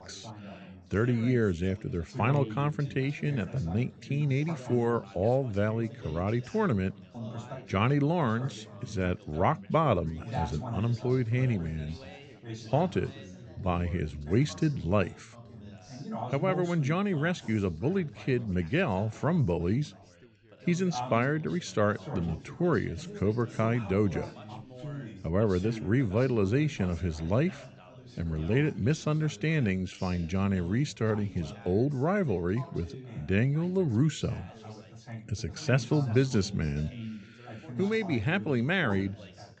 30 years after their final confrontation at the 1984 All Valley Karate Tournament, Johnny Lawrence is at rock bottom as an unemployed handyman, haunted. By his wasted life. However, when Johnny rescues a bullied kid, Miguel, from bullies, he's inspired to restart the notorious Cobra Kai Dojo. However, this revitalization of his life and related misunderstandings find Johnny restarting his old rivalry with Daniel LaRusso, a successful businessman who may be happily married.